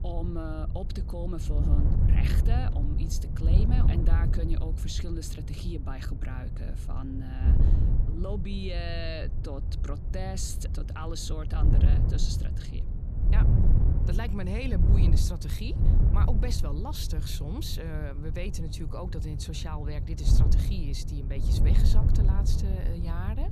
om uh, op te komen voor hun rechten, om iets te claimen. En daar kun je ook verschillende strategieën bij gebruiken. Van uh, lobbyen tot protest, tot alle soorten andere tussenstrategieën. Ja, dat lijkt me een hele boeiende strategie. Maar ook best wel lastig soms. Uh, we weten natuurlijk ook dat in het sociaal werk dit een strategie is... die een beetje is weggezakt de laatste uh, jaren.